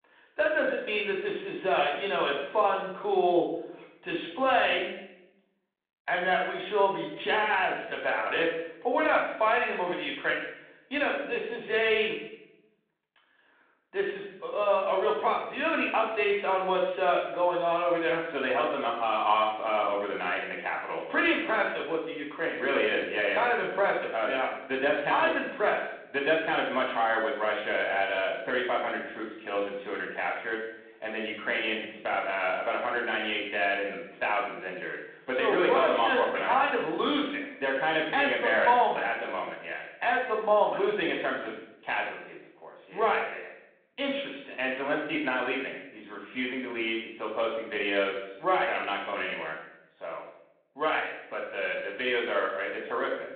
that doesn't mean that this is uh you know a fun cool display and that we should all be jazzed about it but we're not fighting them over the Ukraine you know this is a this is uh, a real problem. Do you have any updates on what's uh, going on over there? So they held them uh, off uh, over the night in the capital. It's pretty impressive, what the Ukraine really is. Yeah, yeah, it's kind of impressive to uh, be honest. The death count. I'm is, impressed. The death count is much higher with Russia at uh, 3,500 troops killed and 200 captured, and then Ukrainians. It's about uh, about 198 dead and thousands injured. But so they really Russia's held them off overnight. Kind of losing. They're kind of being at embarrassed at the moment. At the moment, yeah. At the moment, losing in terms of casualties, of course. Yeah, right. Yeah. Yeah. Interesting. And Zelensky's not leaving. He's refusing to leave. He's still posting videos Right. I'm not going anywhere. So Right. But the the videos are it's